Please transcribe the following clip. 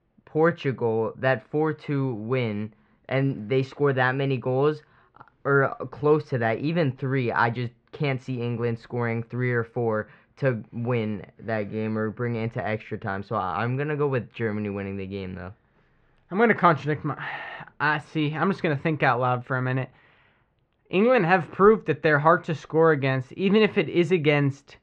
Portugal that 4-2 win and they score that many goals or close to that, even 3, I just can't see England scoring three or four to win that game or bring it into extra time. So I'm going to go with Germany winning the game, though. I'm going to contradict my. I uh, see. I'm just going to think out loud for a minute. England have proved that they're hard to score against, even if it is against